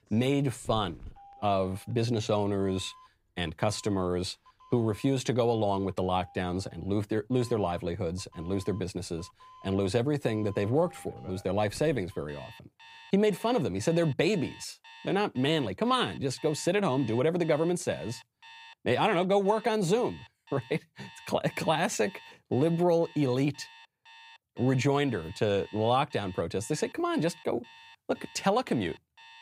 made fun of business owners and customers who refused to go along with the lockdowns and lose their, lose their livelihoods and lose their businesses and lose everything that they've worked for, lose their life savings very often. He made fun of them. He said they're babies, they're not manly. Come on, just go sit at home, do whatever the government says. Hey, I don't know, go work on Zoom, right? It's cl- classic liberal elite rejoinder to lockdown protests. They say, come on, just go, look, telecommute.